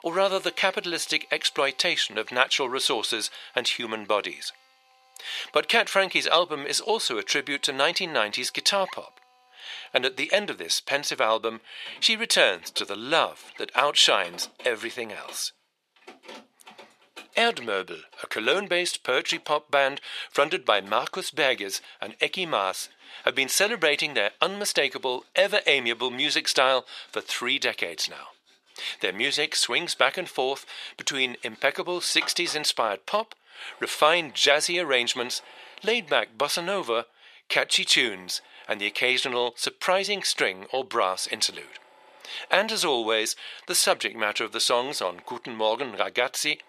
or rather the capitalistic exploitation of natural resources and human bodies. But Cat Frankie's album is also a tribute to 1990s guitar pop and at the end of this pensive album, she returns to the love that outshines everything else. Erdmöbel, a Cologne-based poetry pop band fronted by Markus Berges and Eki Maas, have been celebrating their unmistakable, ever-amiable music style for three decades now. Their music swings back and forth between impeccable 60s-inspired pop, refined jazzy arrangements, laid-back bossa nova, catchy tunes and the occasional surprising string or brass interlude and as always the subject matter of the songs on guten morgen ragazzi